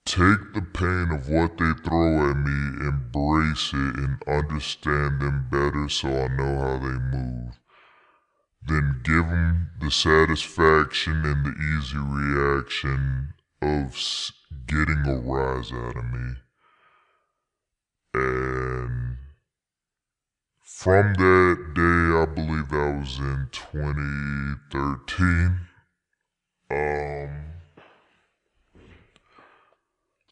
take the pain of what they throw at me, embrace it, and understand them better, so I know how they move. Then give them the satisfaction and the easy reaction of getting a rise out of me. And from that day, I believe that was in 2013, um,